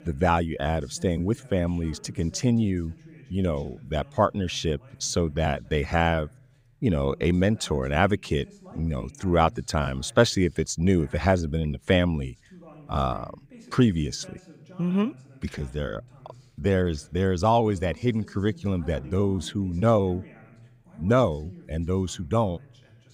the value add of staying with families to continue, you know, that partnership so that they have, you know, a mentor, an advocate, you know, throughout the time, especially if it's new, if it hasn't been in the family uh, previously, mm-hmm. because there are. There is there is always that hidden curriculum that those who know know and those who don't